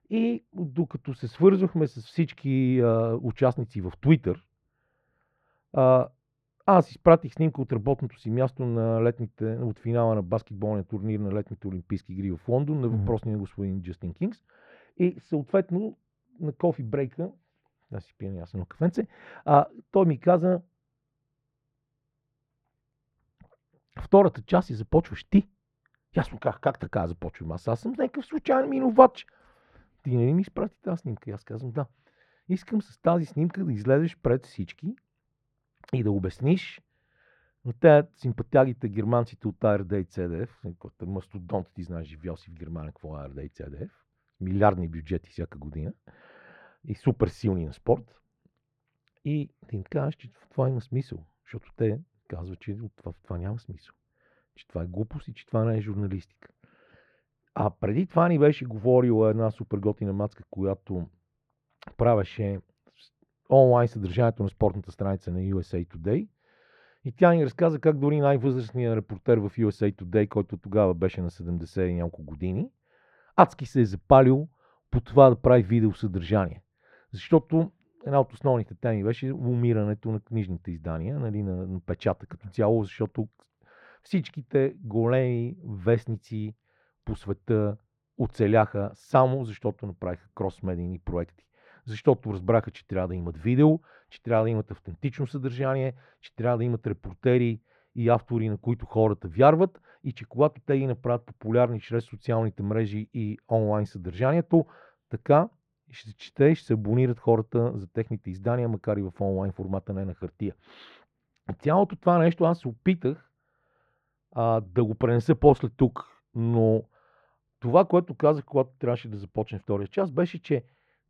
И докато се свързвахме с всички а, участници в Twitter, а, аз изпратих снимка от работното си място на летните, от финала на баскетболния турнир на Летните Олимпийски игри в Лондон на mm-hmm. въпросния господин Джастин Кингс. И съответно на кофи брейка да си пием ясно кафенце. А той ми каза, втората част и е започваш ти. Ясно как, как така е започвам? Аз, аз съм някакъв случайен минувач. Ти не ми изпрати тази снимка? Аз казвам да. Искам с тази снимка да излезеш пред всички и да обясниш но те симпатягите германците от АРД и ЦДФ, който ти знаеш, живял си в Германия, какво е АРД и ЦДФ, милиардни бюджети всяка година, и супер силни на спорт. И да им казваш, че това има смисъл. Защото те казват, че това, това няма смисъл. Че това е глупост и че това не е журналистика. А преди това ни беше говорила една супер готина мацка, която правеше онлайн съдържанието на спортната страница на USA Today. И тя ни разказа как дори най-възрастният репортер в USA Today, който тогава беше на 70 и няколко години, адски се е запалил по това да прави видеосъдържание. Защото една от основните теми беше умирането на книжните издания, на печата като цяло, защото всичките големи вестници по света оцеляха само защото направиха кросмедийни проекти. Защото разбраха, че трябва да имат видео, че трябва да имат автентично съдържание, че трябва да имат репортери и автори, на които хората вярват, и че когато те ги направят популярни чрез социалните мрежи и онлайн съдържанието, така ще се чете ще се абонират хората за техните издания, макар и в онлайн формата, не на хартия. цялото това нещо аз се опитах а, да го пренеса после тук, но това, което казах, когато трябваше да започне втория част, беше, че